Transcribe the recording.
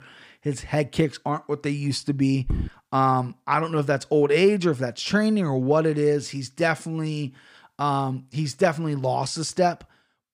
his head kicks aren't what they used to be um, i don't know if that's old age or if that's training or what it is he's definitely um, he's definitely lost a step